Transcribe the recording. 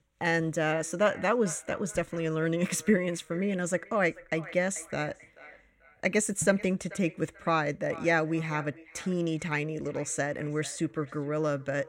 and uh, so that that was that was definitely a learning experience for me. And I was like, oh, I I guess that I guess it's something to take with pride that yeah we have a teeny tiny little set and we're super gorilla, but